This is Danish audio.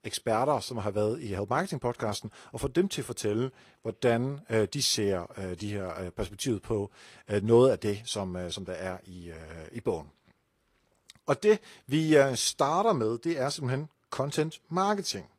eksperter, som har været i Health Marketing Podcasten, og får dem til at fortælle, hvordan de ser de her perspektivet på noget af det, som der er i bogen. Og det, vi starter med, det er simpelthen content marketing.